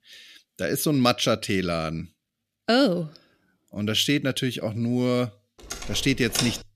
Da ist so ein matcha tee Oh. Und da steht natürlich auch nur da steht jetzt nicht,